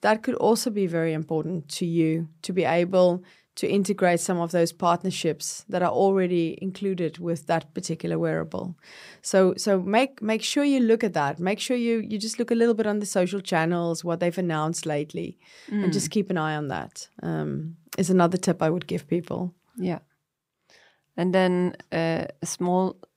that could also be very important to you to be able. To integrate some of those partnerships that are already included with that particular wearable. So so make make sure you look at that. Make sure you you just look a little bit on the social channels, what they've announced lately, mm. and just keep an eye on that. Um, is another tip I would give people. Yeah. And then uh, a small